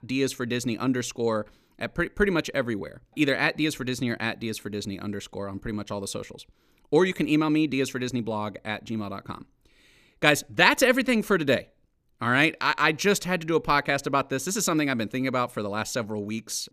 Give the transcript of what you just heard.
DS4Disney underscore, at pre- pretty much everywhere. Either at DS4Disney or at DS4Disney underscore on pretty much all the socials. Or you can email me, diasfordisneyblog at gmail.com. Guys, that's everything for today. All right? I, I just had to do a podcast about this. This is something I've been thinking about for the last several weeks,